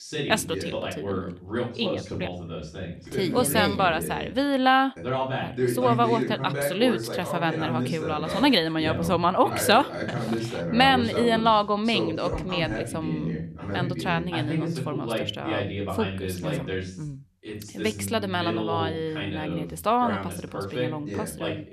Jag står till på 10 mil, inga problem. Och mil? Och sen bara så här, vila. Herregud. Sova, åter, absolut träffa vänner, ha kul och alla sådana grejer man gör på sommaren också. Men i en lagom mängd och med liksom ändå träningen i något form av största fokus. Liksom. Mm. Mm. Jag växlade mellan att vara i min lägenhet i stan och passade på att springa långpass runt